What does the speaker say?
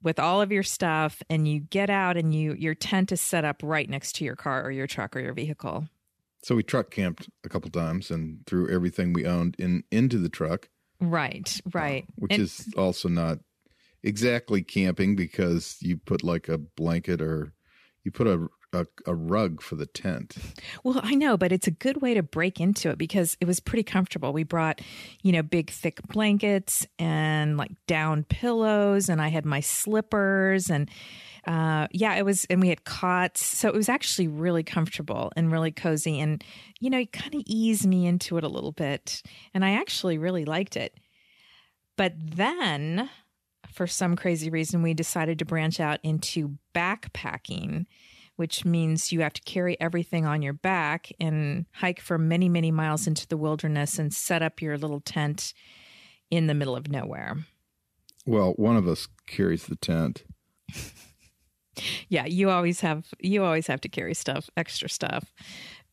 with all of your stuff and you get out and you your tent is set up right next to your car or your truck or your vehicle so we truck camped a couple times and threw everything we owned in into the truck. Right, right. Which and, is also not exactly camping because you put like a blanket or you put a, a a rug for the tent. Well, I know, but it's a good way to break into it because it was pretty comfortable. We brought, you know, big thick blankets and like down pillows, and I had my slippers and. Uh yeah, it was and we had cots. So it was actually really comfortable and really cozy and you know, it kind of eased me into it a little bit and I actually really liked it. But then for some crazy reason we decided to branch out into backpacking, which means you have to carry everything on your back and hike for many, many miles into the wilderness and set up your little tent in the middle of nowhere. Well, one of us carries the tent. Yeah, you always have you always have to carry stuff, extra stuff.